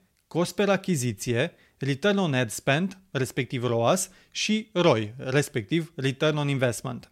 cost per achiziție, return on ad spend, respectiv ROAS și ROI, respectiv return on investment.